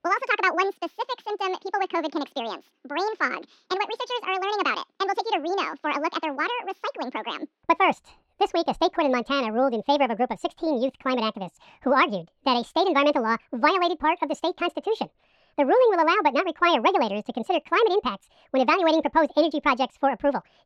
We'll also talk about one specific symptom people with COVID can experience: brain fog, and what researchers are learning about it. And we'll take you to Reno for a look at their water recycling program. But first this week, a state court in Montana ruled in favor of a group of 16 youth climate activists who argued that a state environmental law violated part of the state constitution. The ruling will allow, but not require, regulators to consider climate impacts when evaluating proposed energy projects for approval.